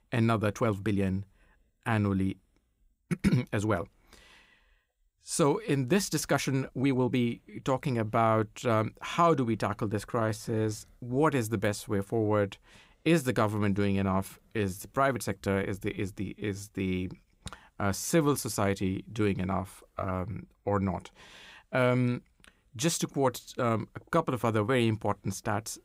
another 12 billion annually as well. So in this discussion, we will be talking about um, how do we tackle this crisis? What is the best way forward? Is the government doing enough? Is the private sector? Is the is the is the uh, civil society doing enough um, or not? Um, just to quote um, a couple of other very important stats.